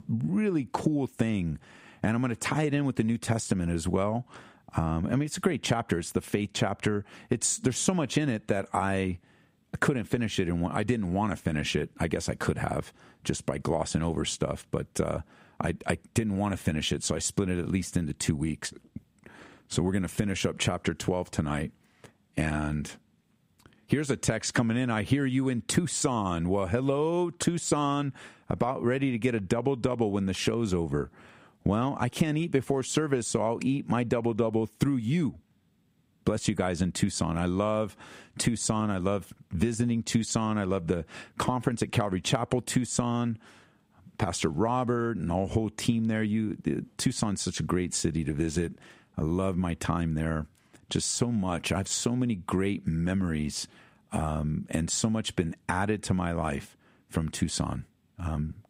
really cool thing. And I'm going to tie it in with the New Testament as well. Um, I mean, it's a great chapter. It's the faith chapter. It's, there's so much in it that I couldn't finish it. In one, I didn't want to finish it. I guess I could have just by glossing over stuff. But uh, I, I didn't want to finish it. So, I split it at least into two weeks. So we're gonna finish up chapter twelve tonight. And here's a text coming in. I hear you in Tucson. Well, hello, Tucson. About ready to get a double double when the show's over. Well, I can't eat before service, so I'll eat my double double through you. Bless you guys in Tucson. I love Tucson. I love visiting Tucson. I love the conference at Calvary Chapel, Tucson, Pastor Robert and all the whole team there. You Tucson's such a great city to visit. I love my time there just so much. I have so many great memories um, and so much been added to my life from Tucson. i